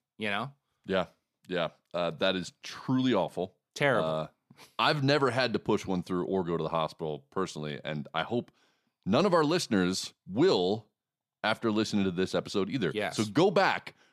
You know? Yeah. Yeah. Uh, that is truly awful. Terrible. Uh, I've never had to push one through or go to the hospital personally. And I hope none of our listeners will after listening yeah. to this episode either. Yes. So go back,